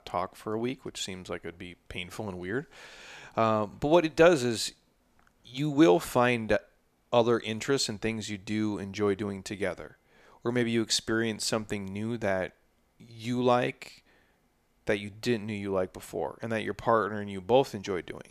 talk for a week, which seems like it'd be painful and weird. Uh, but what it does is you will find other interests and things you do enjoy doing together. Or maybe you experience something new that you like. That you didn't knew you like before, and that your partner and you both enjoy